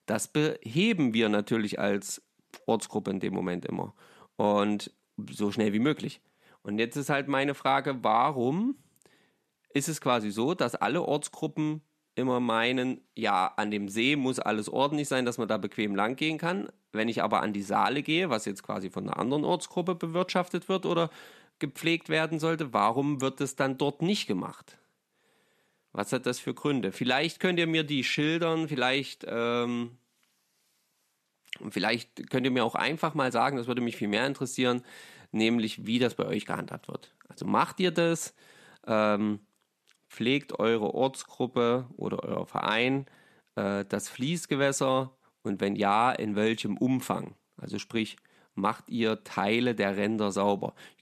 Das beheben wir natürlich als Ortsgruppe in dem Moment immer und so schnell wie möglich. Und jetzt ist halt meine Frage, warum ist es quasi so, dass alle Ortsgruppen Immer meinen, ja, an dem See muss alles ordentlich sein, dass man da bequem langgehen kann. Wenn ich aber an die Saale gehe, was jetzt quasi von einer anderen Ortsgruppe bewirtschaftet wird oder gepflegt werden sollte, warum wird es dann dort nicht gemacht? Was hat das für Gründe? Vielleicht könnt ihr mir die schildern, vielleicht, ähm, vielleicht könnt ihr mir auch einfach mal sagen, das würde mich viel mehr interessieren, nämlich wie das bei euch gehandhabt wird. Also macht ihr das, ähm, Pflegt eure Ortsgruppe oder euer Verein äh, das Fließgewässer und wenn ja, in welchem Umfang? Also, sprich, macht ihr Teile der Ränder sauber?